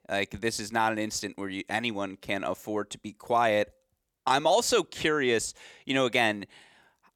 Like, this is not an instant where you, anyone can afford to be quiet. I'm also curious, you know, again,